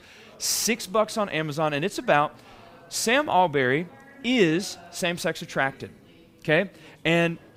6 bucks on amazon and it's about Sam Alberry is same sex attracted okay and